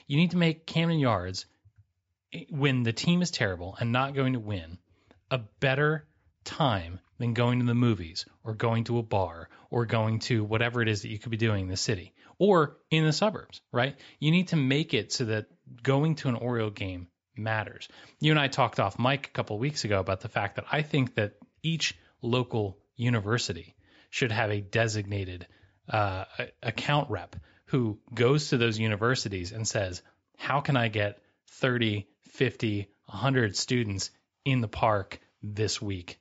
You need to make Camden Yards when the team is terrible and not going to win a better time than going to the movies or going to a bar or going to whatever it is that you could be doing in the city or in the suburbs. right? you need to make it so that going to an Oreo game matters. you and i talked off mike a couple of weeks ago about the fact that i think that each local university should have a designated uh, account rep who goes to those universities and says, how can i get 30, 50, 100 students in the park this week,